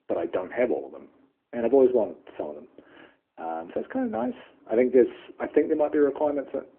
but I don't have all of them and i've always wanted some of them um, so it's kind of nice i think there's i think there might be requirements that,